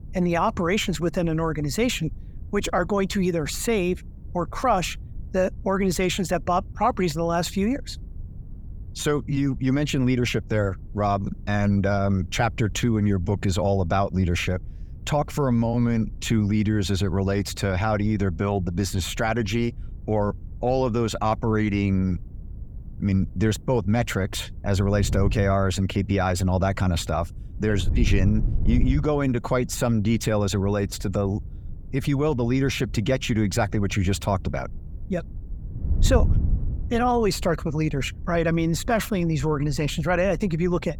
and the operations within an organization, which are going to either save or crush the organizations that bought properties in the last few years. So you, you mentioned leadership there, Rob, and um, chapter two in your book is all about leadership. Talk for a moment to leaders as it relates to how to either build the business strategy or all of those operating, I mean, there's both metrics as it relates to OKRs and KPIs and all that kind of stuff. There's vision. You, you go into quite some detail as it relates to the, if you will, the leadership to get you to exactly what you just talked about. Yep. So it always starts with leadership, right? I mean, especially in these organizations, right? I think if you look at